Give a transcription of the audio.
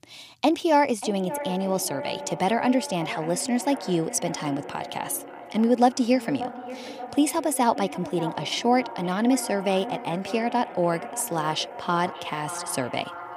NPR is doing its annual survey to better understand how listeners like you spend time with podcasts, and we would love to hear from you please help us out by completing a short anonymous survey at npr.org slash podcast survey